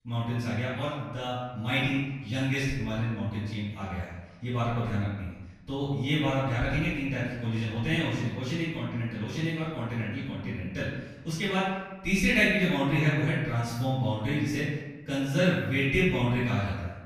Mountains आ गया और the mighty youngest Himalayan mountain chain आ गया है ये बार आपको ध्यान रखनी है तो ये बार आप ध्यान रखेंगे तीन टाइप के कोलिजन होते हैं ओशनिक ओशनिक कॉन्टिनेंटल ओशनिक और कॉन्टिनेंटल-कॉन्टिनेंटल। उसके बाद तीसरे टाइप की जो बाउंड्री है वो है ट्रांसफॉर्म बाउंड्री जिसे कंजर्वेटिव बाउंड्री कहा जाता है